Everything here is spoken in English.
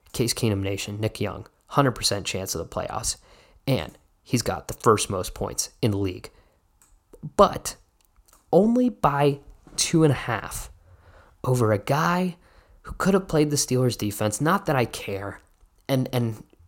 Case Kingdom Nation, Nick Young, 100% chance of the playoffs, and he's got the first most points in the league. But only by two and a half over a guy who could have played the Steelers' defense, not that I care, and, and